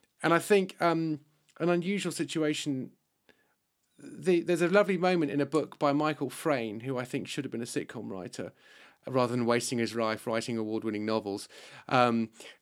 And I think um, an unusual situation. The, there's a lovely moment in a book by Michael Frayn, who I think should have been a sitcom writer rather than wasting his life writing award-winning novels. Um,